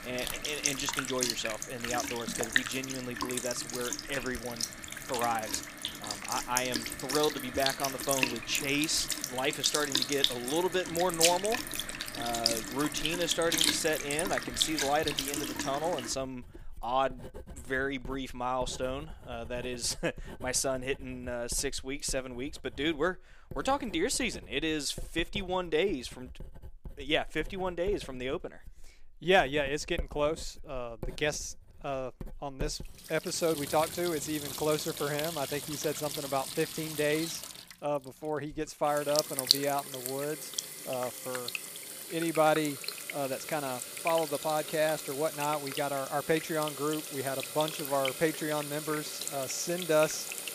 and, and, and just enjoy yourself in the outdoors because we genuinely believe that's where everyone thrives. Um, I, I am thrilled to be back on the phone with Chase. Life is starting to get a little bit more normal. Uh, routine is starting to set in. I can see the light at the end of the tunnel and some odd very brief milestone uh, that is my son hitting uh six weeks seven weeks but dude we're we're talking deer season it is 51 days from yeah 51 days from the opener yeah yeah it's getting close uh the guests uh on this episode we talked to it's even closer for him I think he said something about 15 days uh, before he gets fired up and'll be out in the woods uh, for anybody. Uh, that's kind of followed the podcast or whatnot. We got our, our Patreon group. We had a bunch of our Patreon members uh, send us uh,